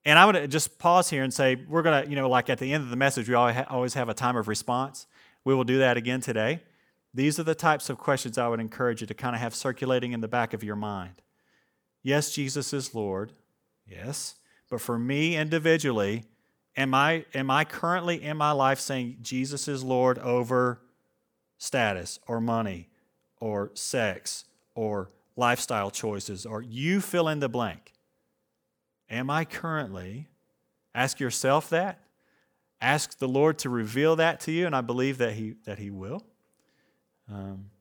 And I'm to just pause here and say we're going to, you know, like at the end of the message, we always have a time of response. We will do that again today. These are the types of questions I would encourage you to kind of have circulating in the back of your mind. Yes, Jesus is Lord. Yes but for me individually am I, am I currently in my life saying jesus is lord over status or money or sex or lifestyle choices or you fill in the blank am i currently ask yourself that ask the lord to reveal that to you and i believe that he that he will um,